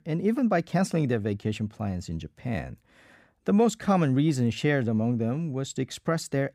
and even by canceling their vacation plans in Japan. The most common reason shared among them was to express their